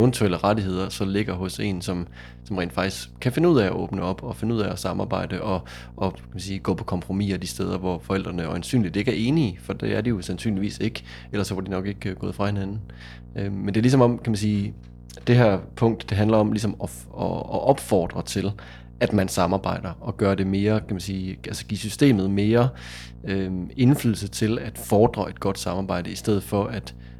rettigheder, så ligger hos en, som, som rent faktisk kan finde ud af at åbne op, og finde ud af at samarbejde, og, og kan man sige, gå på kompromis af de steder, hvor forældrene øjensynligt ikke er enige, for det er de jo sandsynligvis ikke, ellers så var de nok ikke gået fra hinanden. Øh, men det er ligesom om, kan man sige, det her punkt, det handler om, at ligesom opfordre til, at man samarbejder og gør det mere, kan man sige, altså give systemet mere øhm, indflydelse til at foredre et godt samarbejde, i stedet for at,